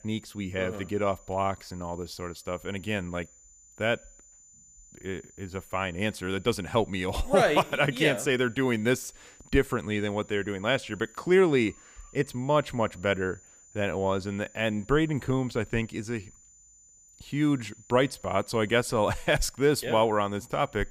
we have yeah. to get off blocks and all this sort of stuff and again like that is a fine answer. That doesn't help me a right. lot. I can't yeah. say they're doing this differently than what they were doing last year, but clearly it's much, much better than it was. And the, and Braden Coombs, I think, is a huge bright spot. So I guess I'll ask this yep. while we're on this topic.